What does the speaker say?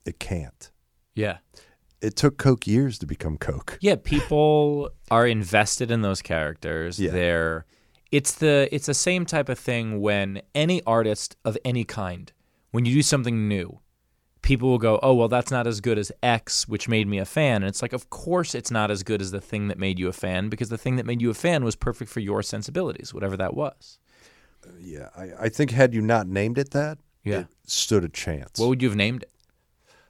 It can't. Yeah. It took Coke years to become Coke. Yeah, people are invested in those characters. Yeah. They're it's the it's the same type of thing when any artist of any kind, when you do something new, people will go, Oh, well, that's not as good as X, which made me a fan. And it's like, of course it's not as good as the thing that made you a fan, because the thing that made you a fan was perfect for your sensibilities, whatever that was. Uh, yeah. I, I think had you not named it that. Yeah, it stood a chance. What would you have named